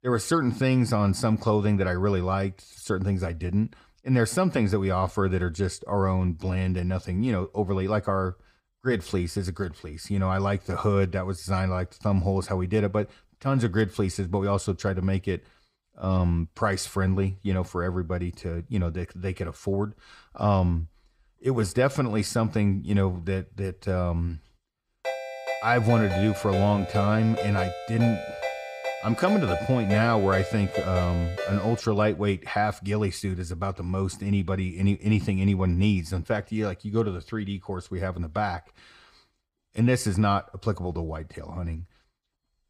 there were certain things on some clothing that i really liked certain things i didn't and there's some things that we offer that are just our own blend and nothing you know overly like our grid fleece is a grid fleece you know i like the hood that was designed I like the thumb holes how we did it but tons of grid fleeces but we also tried to make it um price friendly you know for everybody to you know that they, they could afford um it was definitely something you know that that um i've wanted to do for a long time and i didn't I'm coming to the point now where I think um, an ultra lightweight half ghillie suit is about the most anybody, any, anything anyone needs. In fact, you like you go to the 3D course we have in the back and this is not applicable to whitetail hunting.